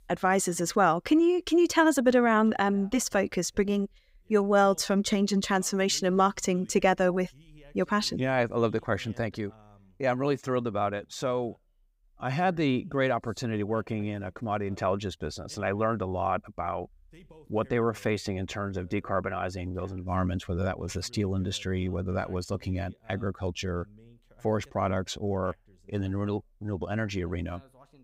Advisors as well. Can you can you tell us a bit around um, this focus bringing? Your world from change and transformation and marketing together with your passion? Yeah, I love the question. Thank you. Yeah, I'm really thrilled about it. So, I had the great opportunity working in a commodity intelligence business, and I learned a lot about what they were facing in terms of decarbonizing those environments, whether that was the steel industry, whether that was looking at agriculture, forest products, or in the renewable energy arena.